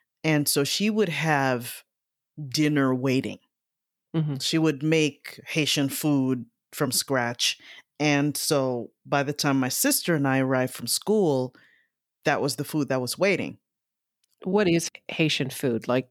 And so she would have dinner waiting. Mm-hmm. She would make Haitian food from scratch. And so by the time my sister and I arrived from school, that was the food that was waiting. What is Haitian food?